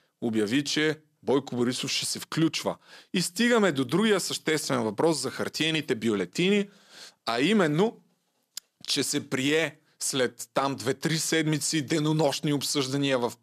обяви, че. Бойко Борисов ще се включва. И стигаме до другия съществен въпрос за хартиените бюлетини, а именно, че се прие след там две-три седмици денонощни обсъждания в